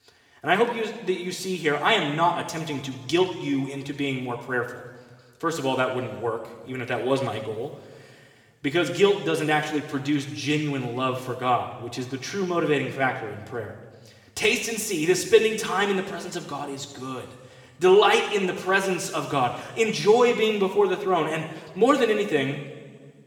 And I hope you, that you see here, I am not attempting to guilt you into being more prayerful. First of all, that wouldn't work, even if that was my goal, because guilt doesn't actually produce genuine love for God, which is the true motivating factor in prayer. Taste and see that spending time in the presence of God is good. Delight in the presence of God. Enjoy being before the throne. And more than anything,